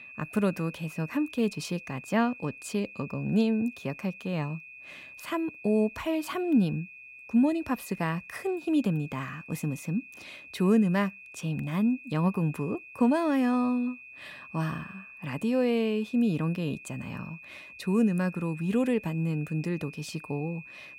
앞으로도 계속 함께해주실 거죠, 5750님 기억할게요. 3583님 굿모닝 팝스가 큰 힘이 됩니다. 웃음 웃음 좋은 음악 재밌난 영어 공부 고마워요. 와 라디오에 힘이 이런 게 있잖아요. 좋은 음악으로 위로를 받는 분들도 계시고